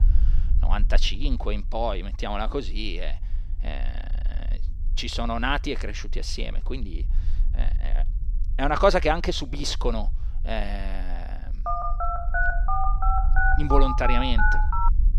95 in poi, mettiamola così, eh, eh, ci sono nati e cresciuti assieme, quindi eh, è una cosa che anche subiscono eh, involontariamente,